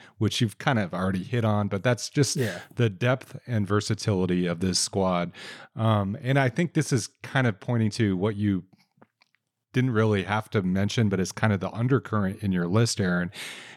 which you've kind of already hit on, but that's just yeah. the depth and versatility of this squad. Um and I think this is kind of pointing to what you didn't really have to mention, but it's kind of the undercurrent in your list, Aaron.